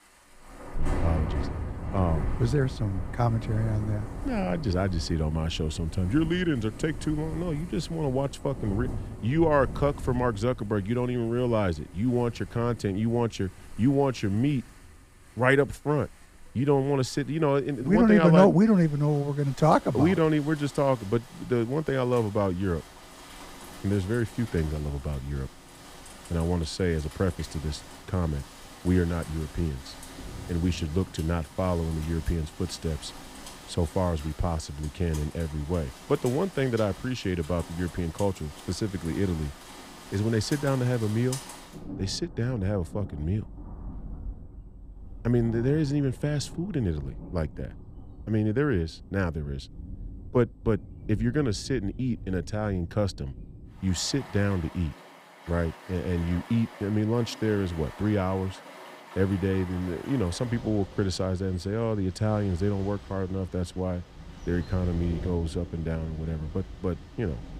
my apologies. Um, Was there some commentary on that? No, nah, I just I just see it on my show sometimes. Your lead-ins are take too long. No, you just want to watch fucking. Re- you are a cuck for Mark Zuckerberg. You don't even realize it. You want your content. You want your you want your meat right up front. You don't want to sit. You know we one don't thing even I like, know we don't even know what we're going to talk about. We don't. Even, we're just talking. But the one thing I love about Europe, and there's very few things I love about Europe, and I want to say as a preface to this comment, we are not Europeans and we should look to not follow in the Europeans footsteps so far as we possibly can in every way but the one thing that i appreciate about the european culture specifically italy is when they sit down to have a meal they sit down to have a fucking meal i mean there isn't even fast food in italy like that i mean there is now there is but but if you're going to sit and eat in an italian custom you sit down to eat right and you eat i mean lunch there is what 3 hours Every day then, you know, some people will criticize that and say, Oh, the Italians, they don't work hard enough. That's why their economy goes up and down or whatever. But but, you know,